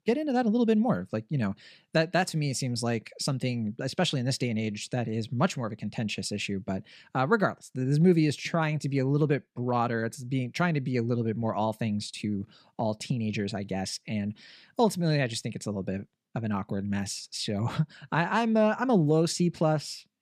get into that a little bit more. Like, you know, that that to me seems like something, especially in this day and age, that is much more of a contentious issue. But uh, regardless, this movie is trying to be a little bit broader. It's being trying to be a little bit more all things to all teenagers, I guess. And ultimately, I just think it's a little bit of an awkward mess. So I, I'm a, I'm a low C plus